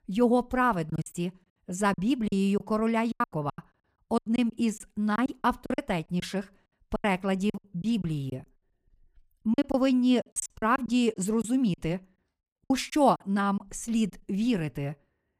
його праведності за Біблією короля Якова, одним із найавторитетніших перекладів Біблії. Ми повинні справді зрозуміти, у що нам слід вірити,